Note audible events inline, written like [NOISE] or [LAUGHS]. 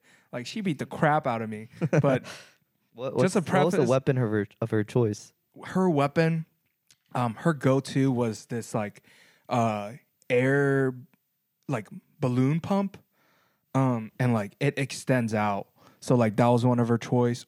like, she beat the crap out of me. [LAUGHS] but what, just a preface, what was the weapon of her, of her choice? her weapon? Um, her go-to was this like uh, air like balloon pump um, and like it extends out so like that was one of her choice